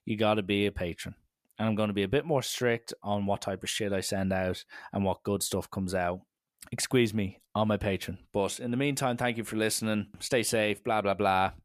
you gotta be a patron. And I'm gonna be a bit more strict on what type of shit I send out and what good stuff comes out. Excuse me on my patron. But in the meantime, thank you for listening. Stay safe, blah blah blah.